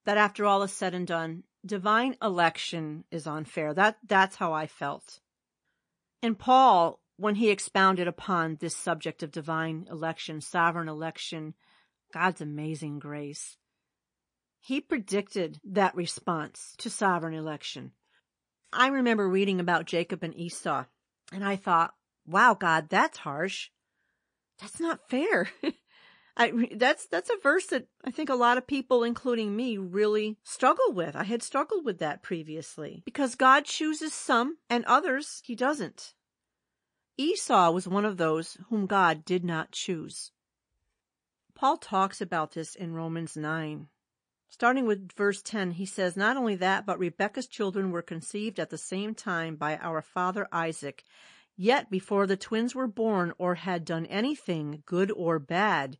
that after all is said and done, divine election is unfair that That's how I felt. And Paul, when he expounded upon this subject of divine election, sovereign election, God's amazing grace he predicted that response to sovereign election i remember reading about jacob and esau and i thought wow god that's harsh that's not fair i that's, that's a verse that i think a lot of people including me really struggle with i had struggled with that previously because god chooses some and others he doesn't esau was one of those whom god did not choose paul talks about this in romans 9. Starting with verse 10 he says not only that but Rebekah's children were conceived at the same time by our father Isaac yet before the twins were born or had done anything good or bad